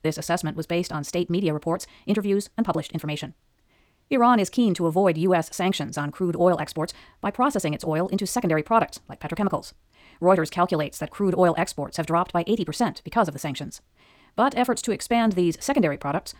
This assessment was based on state media reports, interviews, and published information. Iran is keen to avoid U.S. sanctions on crude oil exports by processing its oil into secondary products like petrochemicals reuters calculates that crude oil exports have dropped by eighty percent because of the sanctions but efforts to expand these secondary products